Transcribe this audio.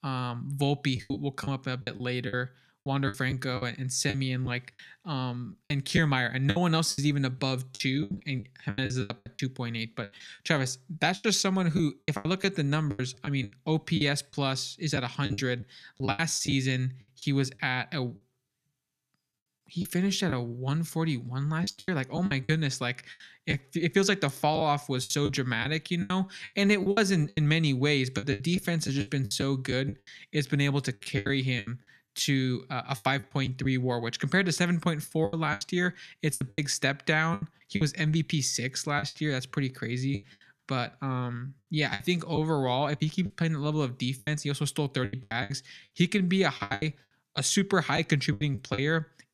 Volpe, who will come up a bit later, Wander Franco, and, and Simeon, like, um, and Kiermaier, and no one else is even above two. And Jimenez is up at two point eight. But Travis, that's just someone who, if I look at the numbers, I mean, OPS plus is at hundred. Last season, he was at a he finished at a 141 last year like oh my goodness like it feels like the fall off was so dramatic you know and it wasn't in, in many ways but the defense has just been so good it's been able to carry him to a 5.3 war which compared to 7.4 last year it's a big step down he was mvp 6 last year that's pretty crazy but um yeah i think overall if he keeps playing the level of defense he also stole 30 bags he can be a high a super high contributing player